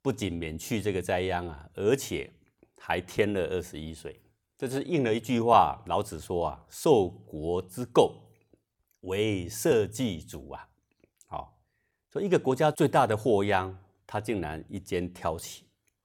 不仅免去这个灾殃啊，而且。还添了二十一岁，这、就是应了一句话。老子说啊：“受国之垢，为社稷主啊。哦”好，说一个国家最大的祸殃，他竟然一肩挑起